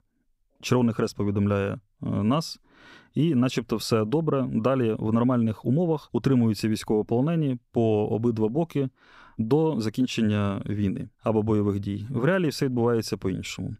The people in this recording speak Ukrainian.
Червоний хрест повідомляє нас. І, начебто, все добре, далі в нормальних умовах утримуються військовополонені по обидва боки до закінчення війни або бойових дій. В реалі все відбувається по-іншому.